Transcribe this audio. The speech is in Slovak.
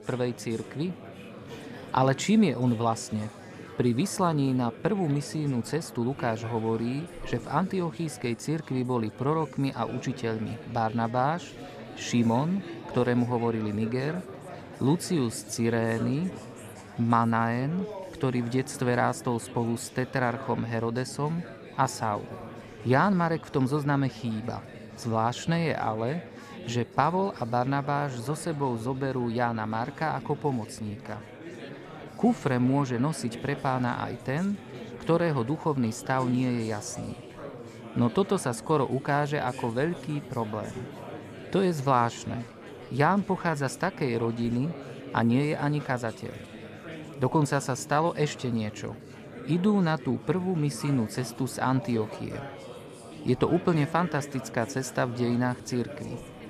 prvej cirkvi? Ale čím je on vlastne? Pri vyslaní na prvú misijnú cestu Lukáš hovorí, že v Antiochijskej cirkvi boli prorokmi a učiteľmi Barnabáš, Šimon, ktorému hovorili Niger, Lucius z Cyrény, Manaen, ktorý v detstve rástol spolu s tetrarchom Herodesom a Saul. Ján Marek v tom zozname chýba. Zvláštne je ale, že Pavol a Barnabáš zo sebou zoberú Jána Marka ako pomocníka. Kufre môže nosiť pre pána aj ten, ktorého duchovný stav nie je jasný. No toto sa skoro ukáže ako veľký problém. To je zvláštne. Ján pochádza z takej rodiny a nie je ani kazateľ. Dokonca sa stalo ešte niečo. Idú na tú prvú misijnú cestu z Antiochie. Je to úplne fantastická cesta v dejinách církvy.